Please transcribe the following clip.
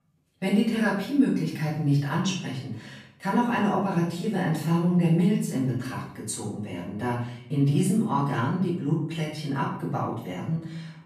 Wenn die Therapiemöglichkeiten nicht ansprechen, kann auch eine operative Entfernung der Milz in Betracht gezogen werden, da in diesem Organ die Blutplättchen abgebaut werden